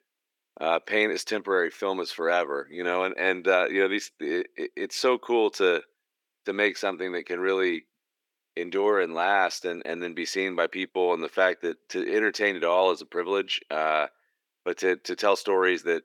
uh paint is temporary film is forever you know and and uh you know these it, it, it's so cool to to make something that can really endure and last and and then be seen by people and the fact that to entertain it all is a privilege uh but to to tell stories that